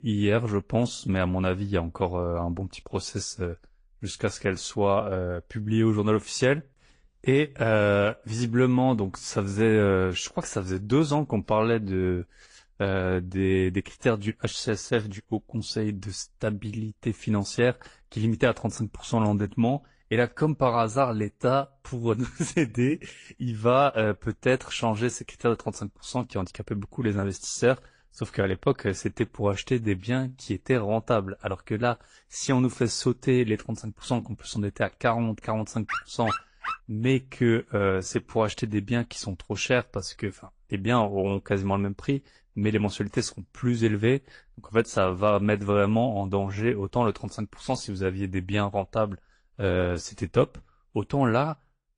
hier, je pense. Mais à mon avis, il y a encore euh, un bon petit process euh, jusqu'à ce qu'elle soit euh, publiée au journal officiel. Et euh, visiblement, donc ça faisait, euh, je crois que ça faisait deux ans qu'on parlait de euh, des, des critères du HCSF, du Haut Conseil de stabilité financière, qui limitait à 35% l'endettement. Et là, comme par hasard, l'État, pour nous aider, il va euh, peut-être changer ces critères de 35% qui handicapaient beaucoup les investisseurs, sauf qu'à l'époque, c'était pour acheter des biens qui étaient rentables. Alors que là, si on nous fait sauter les 35%, qu'on peut s'endetter à 40-45%, mais que euh, c'est pour acheter des biens qui sont trop chers, parce que enfin, les biens auront quasiment le même prix, mais les mensualités seront plus élevées, donc en fait, ça va mettre vraiment en danger autant le 35% si vous aviez des biens rentables. Euh, c'était top, autant là